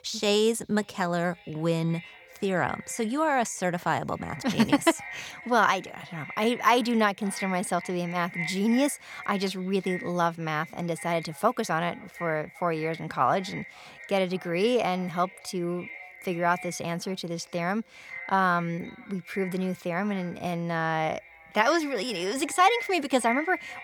Shays McKellar Wynn Theorem. So you are a certifiable math genius. well, I do. I don't know. I, I do not consider myself to be a math genius. I just really love math and decided to focus on it for four years in college and get a degree and help to figure out this answer to this theorem. Um, we proved the new theorem, and, and uh, that was really it was exciting for me because I remember